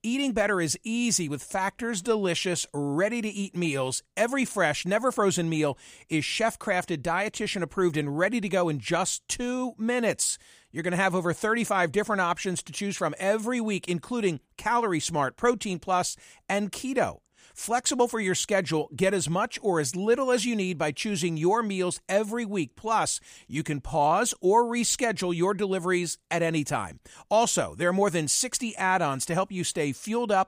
Eating better is easy with factors, delicious, ready to eat meals. Every fresh, never frozen meal is chef crafted, dietitian approved, and ready to go in just two minutes. You're going to have over 35 different options to choose from every week, including Calorie Smart, Protein Plus, and Keto. Flexible for your schedule, get as much or as little as you need by choosing your meals every week. Plus, you can pause or reschedule your deliveries at any time. Also, there are more than 60 add ons to help you stay fueled